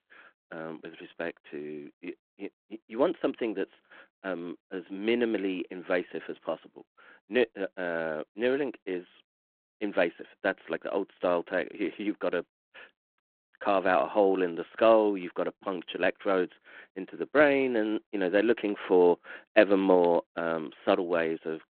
with respect to you, you, you want something that's um, as minimally invasive as possible. Ne- uh, Neuralink is invasive. That's like the old style tech. You've got a Carve out a hole in the skull. You've got to puncture electrodes into the brain, and you know they're looking for ever more um subtle ways of